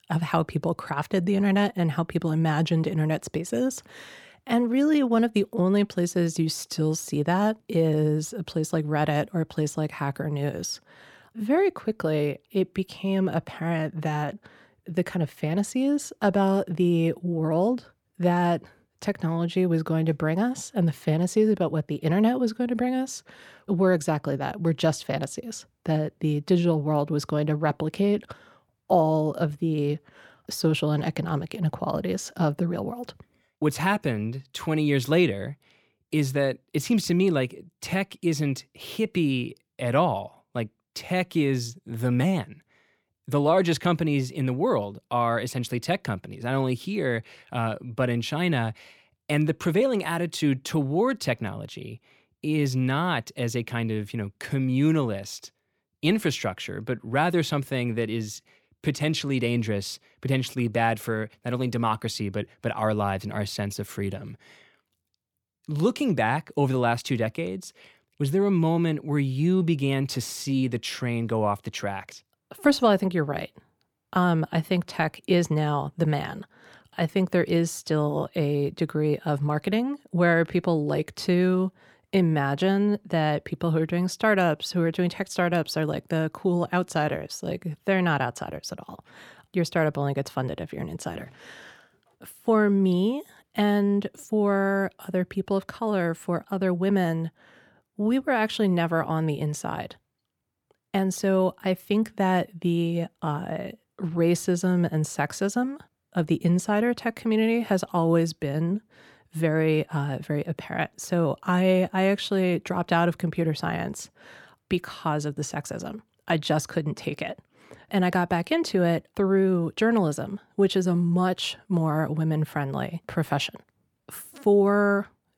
of how people crafted the internet and how people imagined internet spaces. And really, one of the only places you still see that is a place like Reddit or a place like Hacker News. Very quickly, it became apparent that the kind of fantasies about the world that technology was going to bring us and the fantasies about what the internet was going to bring us were exactly that, were just fantasies that the digital world was going to replicate all of the social and economic inequalities of the real world what's happened 20 years later is that it seems to me like tech isn't hippie at all like tech is the man the largest companies in the world are essentially tech companies not only here uh, but in china and the prevailing attitude toward technology is not as a kind of you know communalist infrastructure but rather something that is potentially dangerous, potentially bad for not only democracy but but our lives and our sense of freedom. Looking back over the last two decades, was there a moment where you began to see the train go off the tracks? First of all, I think you're right. Um, I think tech is now the man. I think there is still a degree of marketing where people like to Imagine that people who are doing startups, who are doing tech startups, are like the cool outsiders. Like, they're not outsiders at all. Your startup only gets funded if you're an insider. For me and for other people of color, for other women, we were actually never on the inside. And so I think that the uh, racism and sexism of the insider tech community has always been. Very, uh, very apparent. So, I, I actually dropped out of computer science because of the sexism. I just couldn't take it. And I got back into it through journalism, which is a much more women friendly profession. For